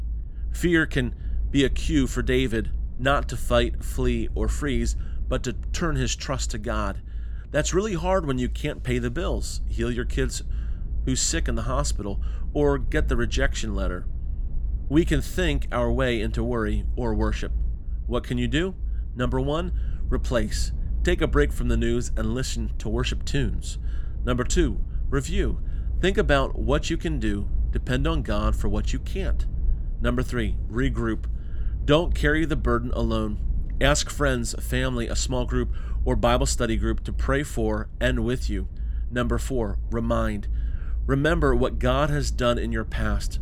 Fear can be a cue for David not to fight, flee, or freeze, but to turn his trust to God. That's really hard when you can't pay the bills. Heal your kids who's sick in the hospital or get the rejection letter. We can think our way into worry or worship. What can you do? Number 1, replace Take a break from the news and listen to worship tunes. Number two, review. Think about what you can do. Depend on God for what you can't. Number three, regroup. Don't carry the burden alone. Ask friends, family, a small group, or Bible study group to pray for and with you. Number four, remind. Remember what God has done in your past.